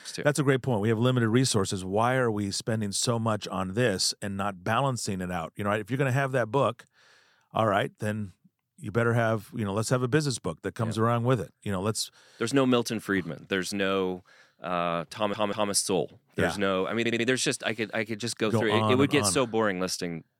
too. That's a great point. We have limited resources. Why are we spending so much on this and not balancing it out? You know, right? if you're going to have that book, all right, then you better have you know let's have a business book that comes yeah. around with it you know let's there's no milton friedman there's no uh, thomas sowell there's yeah. no i mean there's just i could, I could just go, go through it, it would get on. so boring listing